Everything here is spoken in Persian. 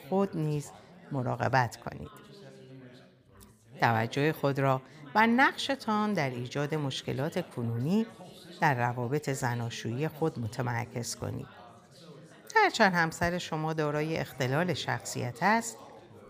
خود نیز مراقبت کنید. توجه خود را و نقشتان در ایجاد مشکلات کنونی در روابط زناشویی خود متمرکز کنید. هرچند همسر شما دارای اختلال شخصیت است،